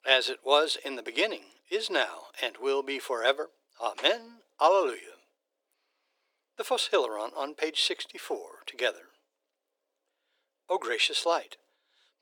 As it was in the beginning, is now, and will be forever. Amen. Alleluia. The Phosphiloron on page 64, together. O gracious light,